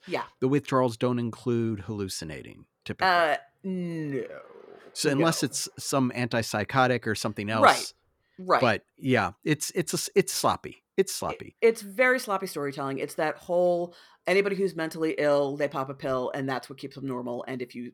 yeah. the withdrawals don't include hallucinating typically. Uh, no, so unless no. it's some antipsychotic or something else, right, right. But yeah, it's it's a, it's sloppy. It's sloppy. It's very sloppy storytelling. It's that whole anybody who's mentally ill, they pop a pill, and that's what keeps them normal. And if you